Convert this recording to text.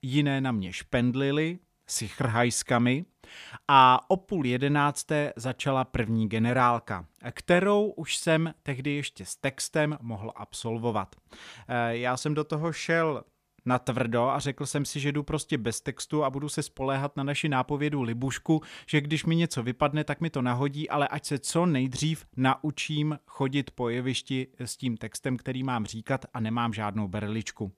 jiné na mě špendlili, a o půl jedenácté začala první generálka, kterou už jsem tehdy ještě s textem mohl absolvovat. Já jsem do toho šel na natvrdo a řekl jsem si, že jdu prostě bez textu a budu se spoléhat na naši nápovědu Libušku, že když mi něco vypadne, tak mi to nahodí, ale ať se co nejdřív naučím chodit po jevišti s tím textem, který mám říkat a nemám žádnou berličku.